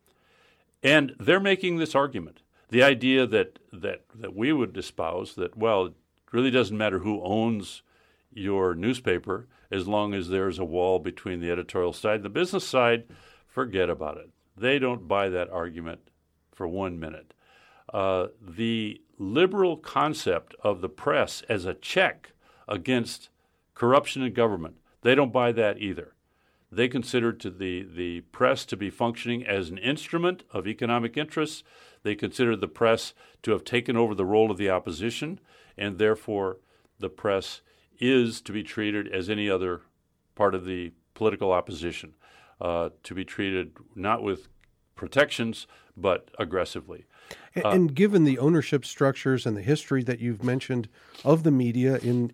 And they're making this argument the idea that, that, that we would espouse that, well, it really doesn't matter who owns your newspaper as long as there's a wall between the editorial side and the business side, forget about it. They don't buy that argument. For one minute. Uh, the liberal concept of the press as a check against corruption in government, they don't buy that either. They consider to the, the press to be functioning as an instrument of economic interests. They consider the press to have taken over the role of the opposition, and therefore the press is to be treated as any other part of the political opposition, uh, to be treated not with Protections, but aggressively. And, uh, and given the ownership structures and the history that you've mentioned of the media in